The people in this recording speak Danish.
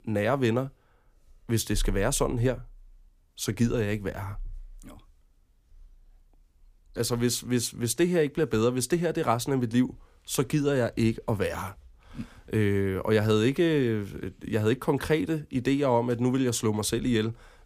nære venner, hvis det skal være sådan her, så gider jeg ikke være her. Ja. Altså hvis, hvis, hvis det her ikke bliver bedre, hvis det her er resten af mit liv, så gider jeg ikke at være her. Ja. Øh, og jeg havde, ikke, jeg havde ikke konkrete idéer om, at nu vil jeg slå mig selv ihjel,